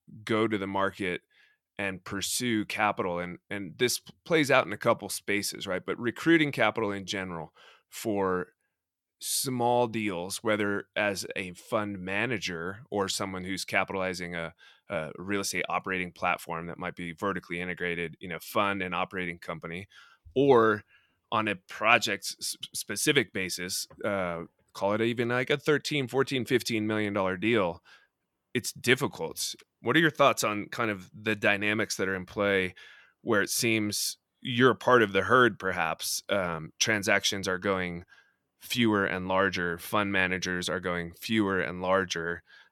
go to the market and pursue capital and and this plays out in a couple spaces right but recruiting capital in general for small deals whether as a fund manager or someone who's capitalizing a, a real estate operating platform that might be vertically integrated you in know fund and operating company or. On a project specific basis, uh, call it even like a $13, $14, 15000000 million deal, it's difficult. What are your thoughts on kind of the dynamics that are in play where it seems you're a part of the herd, perhaps? Um, transactions are going fewer and larger, fund managers are going fewer and larger,